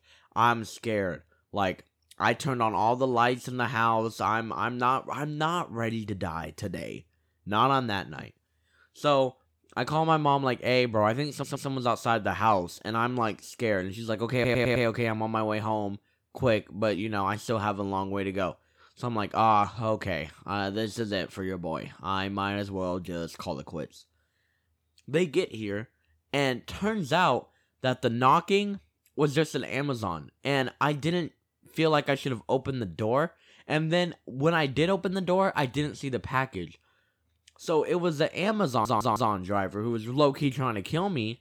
i'm scared like i turned on all the lights in the house i'm i'm not i'm not ready to die today not on that night so I call my mom like, "Hey, bro, I think someone's outside the house," and I'm like scared. And she's like, "Okay, okay, I'm on my way home quick, but you know I still have a long way to go." So I'm like, "Ah, oh, okay, uh, this is it for your boy. I might as well just call the quits." They get here, and turns out that the knocking was just an Amazon, and I didn't feel like I should have opened the door. And then when I did open the door, I didn't see the package so it was the amazon driver who was low-key trying to kill me